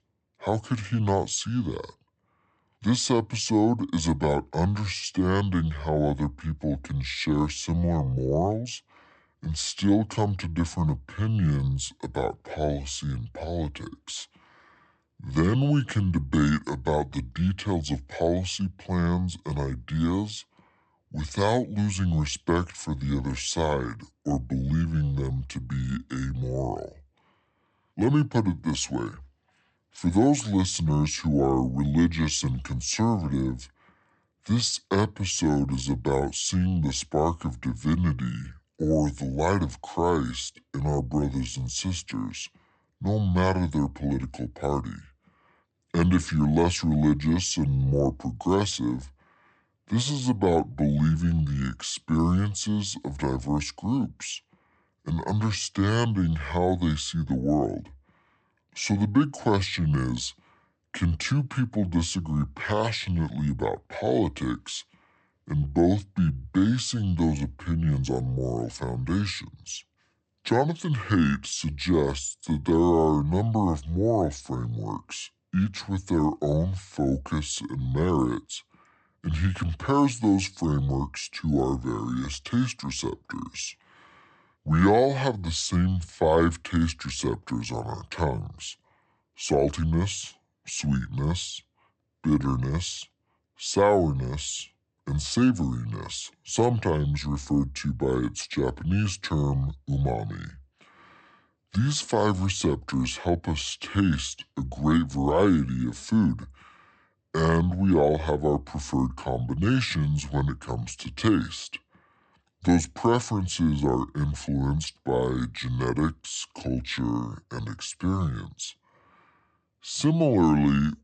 How could he not see that? This episode is about understanding how other people can share similar morals and still come to different opinions about policy and politics. Then we can debate about the details of policy plans and ideas without losing respect for the other side or believing them to be amoral. Let me put it this way for those listeners who are religious and conservative, this episode is about seeing the spark of divinity or the light of Christ in our brothers and sisters, no matter their political party. And if you're less religious and more progressive, this is about believing the experiences of diverse groups and understanding how they see the world. So the big question is can two people disagree passionately about politics and both be basing those opinions on moral foundations? Jonathan Haidt suggests that there are a number of moral frameworks, each with their own focus and merits. And he compares those frameworks to our various taste receptors. We all have the same five taste receptors on our tongues saltiness, sweetness, bitterness, sourness, and savoriness, sometimes referred to by its Japanese term umami. These five receptors help us taste a great variety of food, and we all have our preferred combinations when it comes to taste. Those preferences are influenced by genetics, culture, and experience. Similarly,